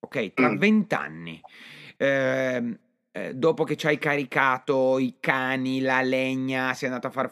ok? Tra mm. 20 anni, ehm, eh, dopo che ci hai caricato i cani, la legna, sei andato a far